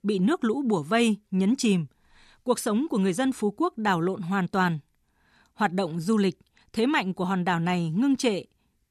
bị nước lũ bủa vây nhấn chìm. Cuộc sống của người dân Phú Quốc đảo lộn hoàn toàn hoạt động du lịch, thế mạnh của hòn đảo này ngưng trệ.